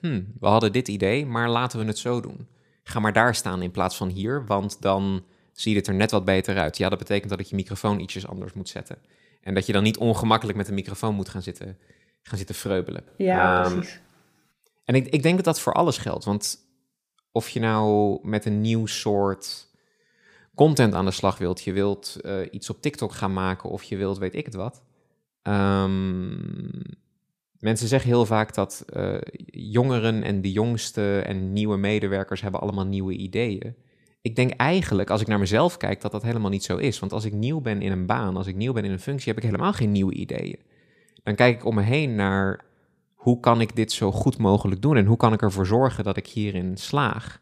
We hadden dit idee, maar laten we het zo doen. Ga maar daar staan in plaats van hier, want dan zie je het er net wat beter uit. Ja, dat betekent dat ik je microfoon ietsjes anders moet zetten en dat je dan niet ongemakkelijk met een microfoon moet gaan zitten. Gaan zitten vreubelen. Ja, um, precies. En ik, ik denk dat dat voor alles geldt. Want of je nou met een nieuw soort content aan de slag wilt: je wilt uh, iets op TikTok gaan maken of je wilt weet ik het wat. Um, mensen zeggen heel vaak dat uh, jongeren en de jongste en nieuwe medewerkers hebben allemaal nieuwe ideeën. Ik denk eigenlijk, als ik naar mezelf kijk, dat dat helemaal niet zo is. Want als ik nieuw ben in een baan, als ik nieuw ben in een functie, heb ik helemaal geen nieuwe ideeën. Dan kijk ik om me heen naar hoe kan ik dit zo goed mogelijk doen en hoe kan ik ervoor zorgen dat ik hierin slaag.